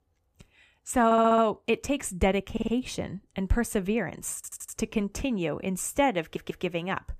So it takes dedication and perseverance to continue instead of giving up.